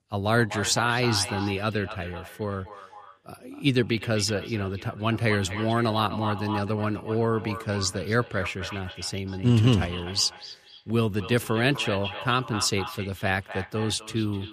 a larger size than the other tire for uh, either because uh, you know the one tire is worn a lot more than the other one, or because the air pressure is not the same in the Mm -hmm. two tires will the differential compensate for the fact that those two